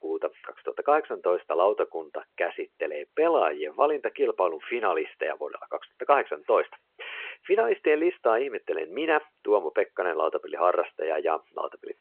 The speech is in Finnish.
2018 Lautakunta käsittelee pelaajien valintakilpailun finalisteja vuodella 2018. Finalistien listaa ihmettelen minä, Tuomo Pekkanen, lautapeliharrastaja ja